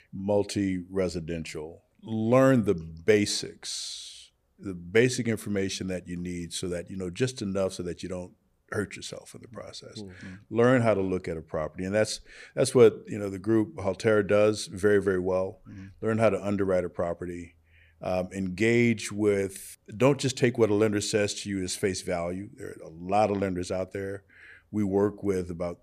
multi-residential, learn the basics, the basic information that you need so that, you know, just enough so that you don't Hurt yourself in the process. Mm-hmm. Learn how to look at a property, and that's, that's what you know the group Haltera does very very well. Mm-hmm. Learn how to underwrite a property. Um, engage with. Don't just take what a lender says to you as face value. There are a lot of lenders out there. We work with about